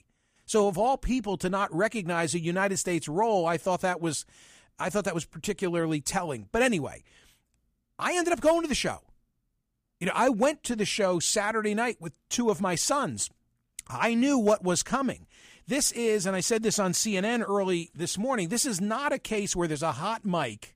So of all people to not recognize the United States' role, I thought that was I thought that was particularly telling. But anyway, I ended up going to the show. You know, I went to the show Saturday night with two of my sons. I knew what was coming. This is and I said this on CNN early this morning. This is not a case where there's a hot mic